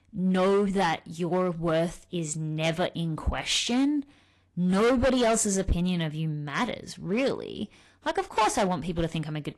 know that your worth is never in question, nobody else's opinion of you matters, really. Like, of course, I want people to think I'm a good